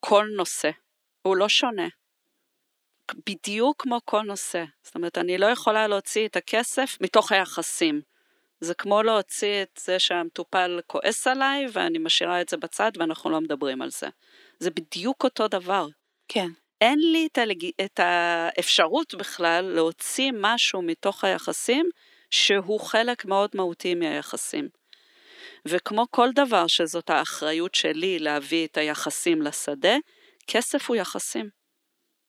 כל נושא. הוא לא שונה. בדיוק כמו כל נושא. זאת אומרת, אני לא יכולה להוציא את הכסף מתוך היחסים. זה כמו להוציא את זה שהמטופל כועס עליי ואני משאירה את זה בצד ואנחנו לא מדברים על זה. זה בדיוק אותו דבר. כן. אין לי את האפשרות בכלל להוציא משהו מתוך היחסים שהוא חלק מאוד מהותי מהיחסים. וכמו כל דבר שזאת האחריות שלי להביא את היחסים לשדה, כסף הוא יחסים.